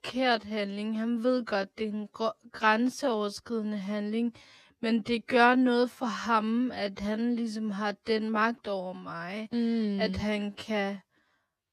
handling. Han ved godt, det er en gr- grænseoverskridende handling. Men det gør noget for ham, at han ligesom har den magt over mig, mm. at han kan